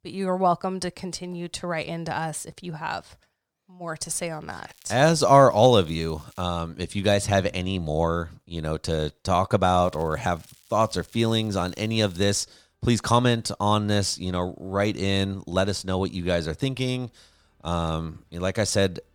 but you are welcome to continue to write into us if you have more to say on that as are all of you um, if you guys have any more you know to talk about or have thoughts or feelings on any of this please comment on this you know right in let us know what you guys are thinking um, and like i said